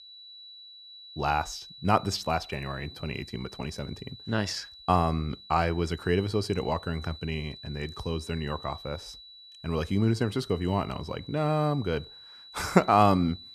last not this last january 2018 but 2017 nice um i was a creative associate at walker and company and they'd closed their new york office and we're like you can move to san francisco if you want and i was like no nah, i'm good um